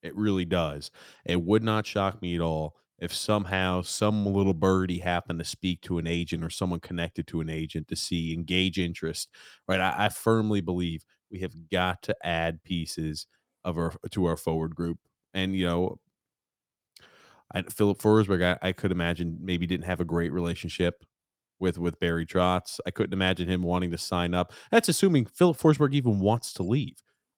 It really does. It would not shock me at all if somehow some little birdie happened to speak to an agent or someone connected to an agent to see engage interest. Right. I, I firmly believe we have got to add pieces of our to our forward group. And you know I Philip Fursberg, I, I could imagine maybe didn't have a great relationship. With, with Barry Trotz. I couldn't imagine him wanting to sign up. That's assuming Philip Forsberg even wants to leave.